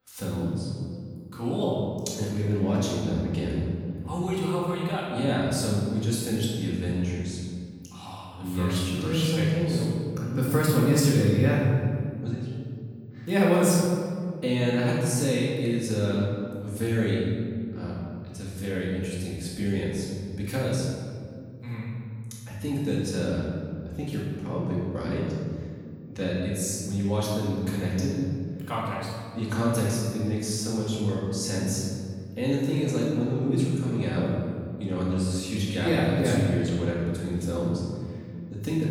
films. Cool. And we've been watching them again. Oh, you, how far you got? Yeah, so we just finished the Avengers. Oh, the first, first or something or the first one yesterday. Yeah, was it yesterday. Yeah, it was. And I have to say, it is a very, uh, it's a very interesting experience because mm-hmm. I think that uh, I think you're probably right that it's when you watch them connected context, your context, it makes so much more sense. And the thing is, like when the movies were coming out you know and there's this huge gap yeah, of like yeah. 2 years or whatever between the films the thing that